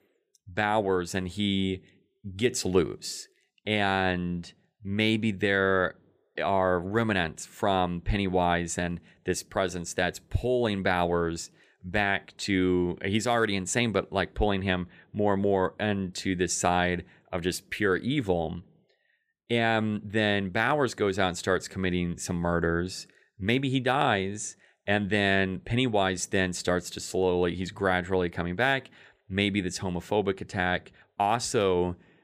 Bowers and he gets loose, and maybe there are remnants from Pennywise and this presence that's pulling Bowers back to he's already insane, but like pulling him more and more into this side of just pure evil. And then Bowers goes out and starts committing some murders. Maybe he dies. And then Pennywise then starts to slowly, he's gradually coming back. Maybe this homophobic attack also